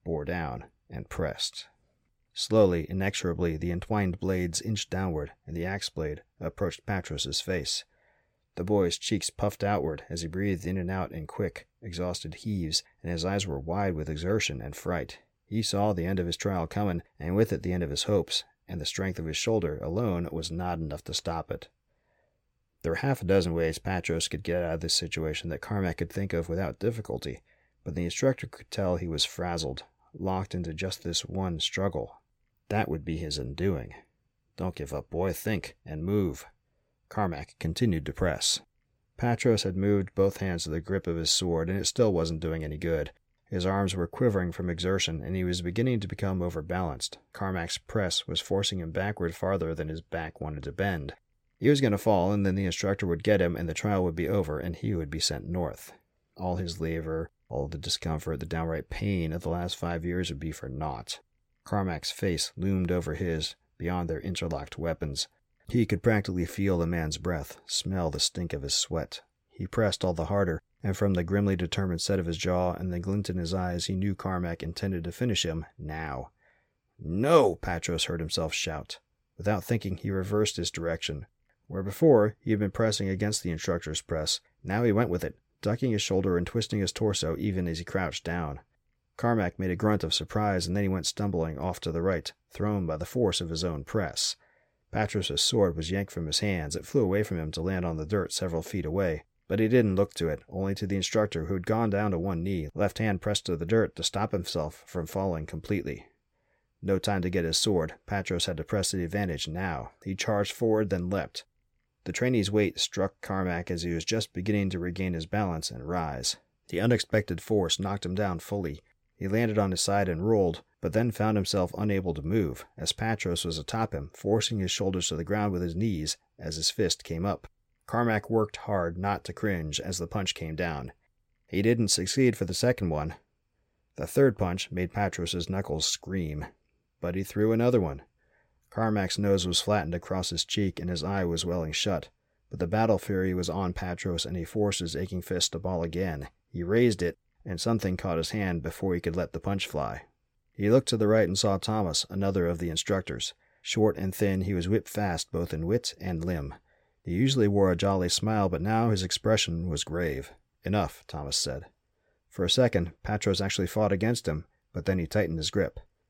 bore down and pressed. Slowly, inexorably, the entwined blades inched downward and the axe blade approached Patros' face. The boy's cheeks puffed outward as he breathed in and out in quick, exhausted heaves, and his eyes were wide with exertion and fright. He saw the end of his trial coming, and with it the end of his hopes, and the strength of his shoulder alone was not enough to stop it. There were half a dozen ways Patros could get out of this situation that Carmack could think of without difficulty, but the instructor could tell he was frazzled. Locked into just this one struggle. That would be his undoing. Don't give up, boy. Think and move. Carmack continued to press. Patros had moved both hands to the grip of his sword, and it still wasn't doing any good. His arms were quivering from exertion, and he was beginning to become overbalanced. Carmack's press was forcing him backward farther than his back wanted to bend. He was going to fall, and then the instructor would get him, and the trial would be over, and he would be sent north. All his labor, all of the discomfort, the downright pain of the last five years would be for naught. carmack's face loomed over his, beyond their interlocked weapons. he could practically feel the man's breath, smell the stink of his sweat. he pressed all the harder, and from the grimly determined set of his jaw and the glint in his eyes he knew carmack intended to finish him now. "no!" patros heard himself shout. without thinking, he reversed his direction. where before he had been pressing against the instructor's press, now he went with it. Ducking his shoulder and twisting his torso even as he crouched down. Carmack made a grunt of surprise and then he went stumbling off to the right, thrown by the force of his own press. Patros's sword was yanked from his hands. It flew away from him to land on the dirt several feet away. But he didn't look to it, only to the instructor who had gone down to one knee, left hand pressed to the dirt to stop himself from falling completely. No time to get his sword. Patros had to press the advantage now. He charged forward, then leapt. The trainee's weight struck Carmack as he was just beginning to regain his balance and rise. The unexpected force knocked him down fully. He landed on his side and rolled, but then found himself unable to move as Patros was atop him, forcing his shoulders to the ground with his knees as his fist came up. Carmack worked hard not to cringe as the punch came down. He didn't succeed for the second one. The third punch made Patros' knuckles scream, but he threw another one carmack's nose was flattened across his cheek and his eye was welling shut, but the battle fury was on patros and he forced his aching fist to ball again. he raised it, and something caught his hand before he could let the punch fly. he looked to the right and saw thomas, another of the instructors. short and thin, he was whip fast both in wit and limb. he usually wore a jolly smile, but now his expression was grave. "enough," thomas said. for a second patros actually fought against him, but then he tightened his grip.